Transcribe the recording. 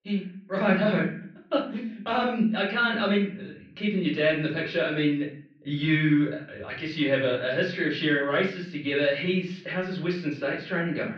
right. um, I can't. I mean, keeping your dad in the picture. I mean, you. I guess you have a, a history of sharing races together. He's. How's his Western States training going?